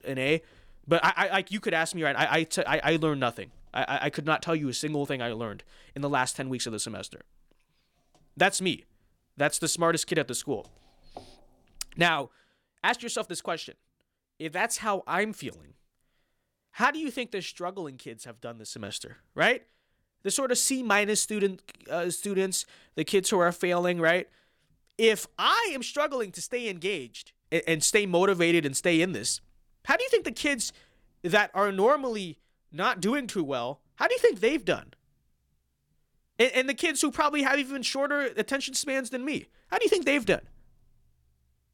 an a but i i like you could ask me right i i, t- I, I learned nothing I, I could not tell you a single thing I learned in the last 10 weeks of the semester. That's me. That's the smartest kid at the school. Now, ask yourself this question. If that's how I'm feeling, how do you think the struggling kids have done this semester, right? The sort of C minus student uh, students, the kids who are failing, right? If I am struggling to stay engaged and, and stay motivated and stay in this, how do you think the kids that are normally, not doing too well. How do you think they've done? And, and the kids who probably have even shorter attention spans than me. How do you think they've done?